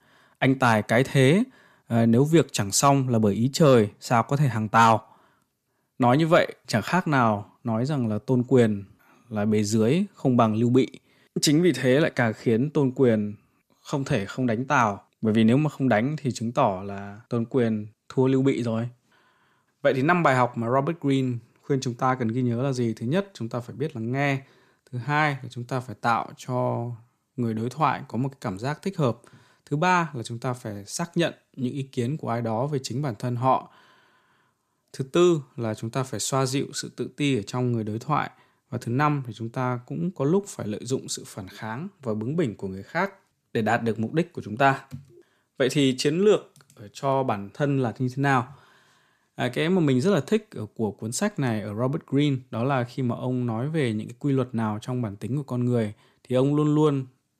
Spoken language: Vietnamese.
Anh tài cái thế, nếu việc chẳng xong là bởi ý trời, sao có thể hàng tàu? Nói như vậy, chẳng khác nào nói rằng là Tôn Quyền là bề dưới không bằng Lưu Bị. Chính vì thế lại càng khiến Tôn Quyền không thể không đánh tàu. Bởi vì nếu mà không đánh thì chứng tỏ là Tôn Quyền thua Lưu Bị rồi. Vậy thì năm bài học mà Robert Greene khuyên chúng ta cần ghi nhớ là gì? Thứ nhất, chúng ta phải biết lắng nghe. Thứ hai, là chúng ta phải tạo cho người đối thoại có một cái cảm giác thích hợp. Thứ ba, là chúng ta phải xác nhận những ý kiến của ai đó về chính bản thân họ. Thứ tư, là chúng ta phải xoa dịu sự tự ti ở trong người đối thoại. Và thứ năm, thì chúng ta cũng có lúc phải lợi dụng sự phản kháng và bứng bỉnh của người khác để đạt được mục đích của chúng ta. Vậy thì chiến lược cho bản thân là như thế nào? À, cái mà mình rất là thích ở của cuốn sách này ở Robert Greene đó là khi mà ông nói về những cái quy luật nào trong bản tính của con người thì ông luôn luôn